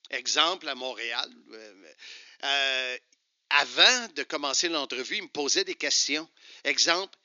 exemple à Montréal, euh, euh, avant de commencer l'entrevue, il me posait des questions. Exemple,